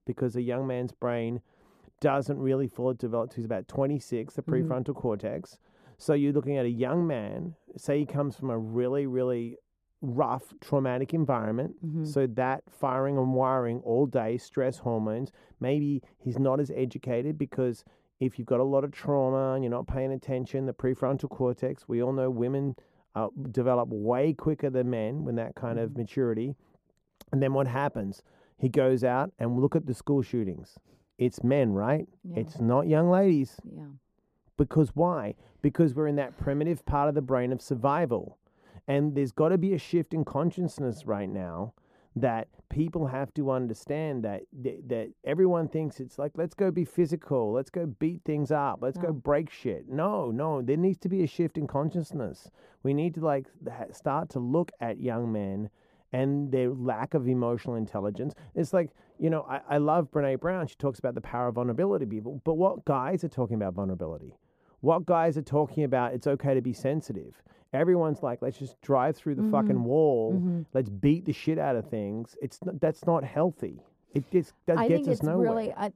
because a young man's brain. Doesn't really fully develop to he's about twenty-six. The prefrontal mm-hmm. cortex. So you're looking at a young man. Say he comes from a really, really rough, traumatic environment. Mm-hmm. So that firing and wiring all day, stress hormones. Maybe he's not as educated because if you've got a lot of trauma and you're not paying attention, the prefrontal cortex. We all know women uh, develop way quicker than men when that kind mm-hmm. of maturity. And then what happens? He goes out and look at the school shootings. It's men, right? Yeah. It's not young ladies. Yeah. Because why? Because we're in that primitive part of the brain of survival. And there's got to be a shift in consciousness right now that people have to understand that that everyone thinks it's like let's go be physical, let's go beat things up, let's no. go break shit. No, no, there needs to be a shift in consciousness. We need to like start to look at young men and their lack of emotional intelligence. It's like, you know, I, I love Brene Brown. She talks about the power of vulnerability, people. But what guys are talking about vulnerability? What guys are talking about it's okay to be sensitive? Everyone's like, let's just drive through the mm-hmm. fucking wall, mm-hmm. let's beat the shit out of things. It's not, that's not healthy. It just, I gets think us it's nowhere. really